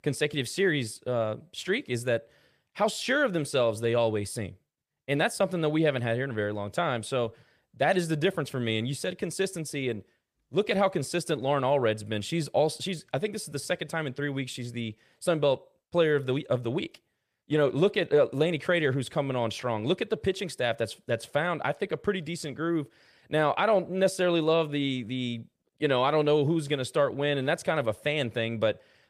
consecutive series uh, streak is that how sure of themselves they always seem. And that's something that we haven't had here in a very long time. So that is the difference for me and you said consistency and look at how consistent Lauren Allred's been. She's also she's I think this is the second time in 3 weeks she's the Sunbelt player of the of the week. You know, look at uh, Laney Crater who's coming on strong. Look at the pitching staff that's that's found I think a pretty decent groove. Now, I don't necessarily love the the, you know, I don't know who's going to start when. And that's kind of a fan thing, but